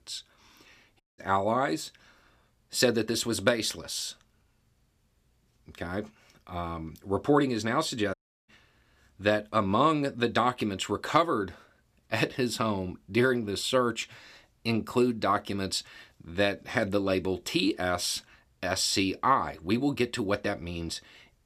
allies, Said that this was baseless. Okay. Um, reporting is now suggesting that among the documents recovered at his home during the search include documents that had the label TSSCI. We will get to what that means